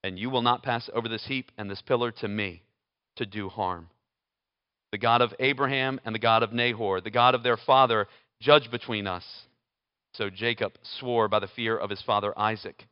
and you will not pass over this heap and this pillar to me to do harm. The God of Abraham and the God of Nahor, the God of their father, judge between us. So Jacob swore by the fear of his father Isaac.